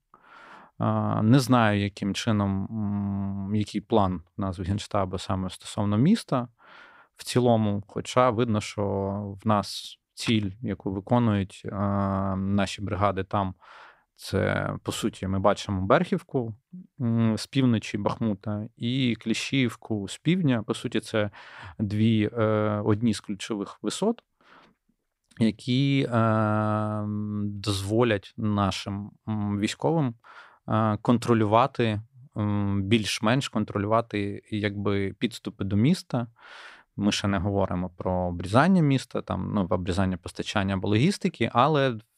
Не знаю, яким чином, який план в нас в генштабі саме стосовно міста в цілому, хоча видно, що в нас ціль, яку виконують наші бригади там, це по суті ми бачимо Берхівку з півночі Бахмута і Кліщівку з півдня. По суті, це дві одні з ключових висот. Які е, дозволять нашим військовим контролювати більш-менш контролювати якби, підступи до міста. Ми ще не говоримо про обрізання міста, там, ну, обрізання постачання або логістики, але